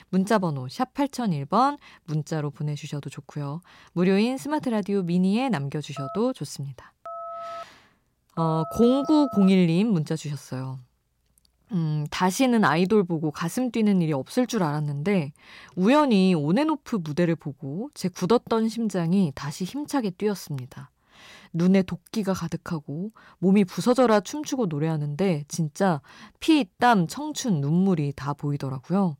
문자번호 샵 8001번 문자로 보내주셔도 좋고요 무료인 스마트라디오 미니에 남겨주셔도 좋습니다 어 0901님 문자 주셨어요 음, 다시는 아이돌 보고 가슴 뛰는 일이 없을 줄 알았는데 우연히 온앤오프 무대를 보고 제 굳었던 심장이 다시 힘차게 뛰었습니다. 눈에 독기가 가득하고 몸이 부서져라 춤추고 노래하는데 진짜 피땀 청춘 눈물이 다 보이더라고요.